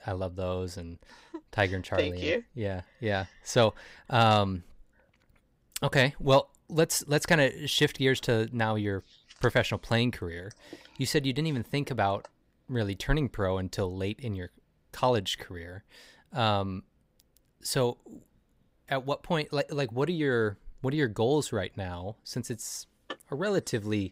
I love those and tiger and Charlie. Thank you. And, yeah. Yeah. So, um, okay. Well, Let's let's kind of shift gears to now your professional playing career. You said you didn't even think about really turning pro until late in your college career. Um, so, at what point? Like, like what are your what are your goals right now? Since it's a relatively